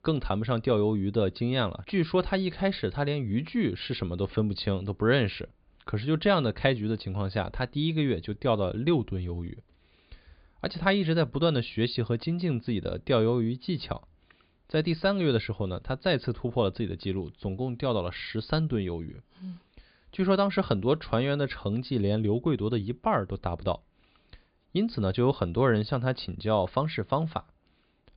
更谈不上钓鱿鱼的经验了。据说他一开始他连渔具是什么都分不清，都不认识。可是就这样的开局的情况下，他第一个月就钓到六吨鱿鱼，而且他一直在不断的学习和精进自己的钓鱿鱼技巧。在第三个月的时候呢，他再次突破了自己的记录，总共钓到了十三吨鱿鱼。据说当时很多船员的成绩连刘贵多的一半都达不到，因此呢，就有很多人向他请教方式方法